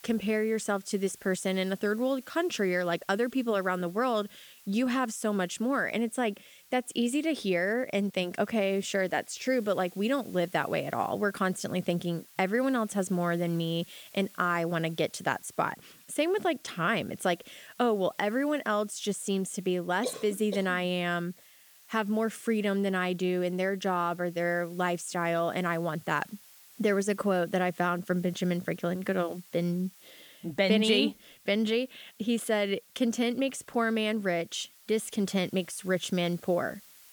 compare yourself to this person in a third world country or like other people around the world. You have so much more. And it's like, that's easy to hear and think, okay, sure, that's true. But like, we don't live that way at all. We're constantly thinking, Everyone else has more than me, and I want to get to that spot. Same with like time. It's like, oh well, everyone else just seems to be less busy than I am, have more freedom than I do in their job or their lifestyle, and I want that. There was a quote that I found from Benjamin Franklin, good old Ben, Benji, Benji. He said, "Content makes poor man rich; discontent makes rich man poor."